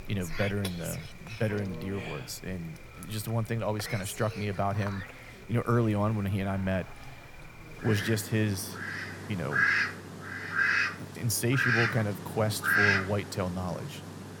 you know better in the better in the deer woods and just the one thing that always kind of struck me about him you know early on when he and I met was just his you know insatiable kind of quest for whitetail knowledge